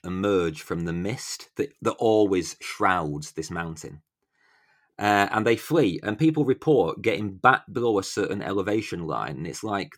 emerge from the mist that, that always shrouds this mountain. Uh, and they flee and people report getting back below a certain elevation line and it's like